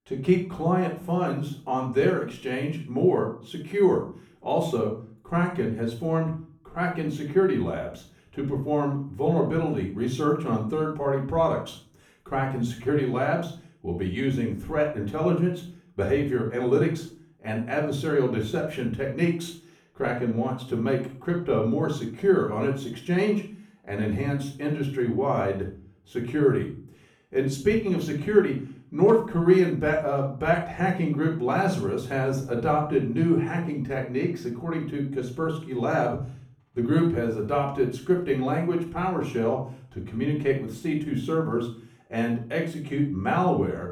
to keep client funds on their exchange more secure. Also, Kraken has formed Kraken Security Labs to perform vulnerability research on third party products. Kraken Security Labs will be using threat intelligence, behavior analytics, and adversarial deception techniques. Kraken wants to make crypto more secure on its exchange. And enhance industry wide security. And speaking of security, North Korean ba- uh, backed hacking group Lazarus has adopted new hacking techniques. According to Kaspersky Lab, the group has adopted scripting language PowerShell to communicate with C2 servers and execute malware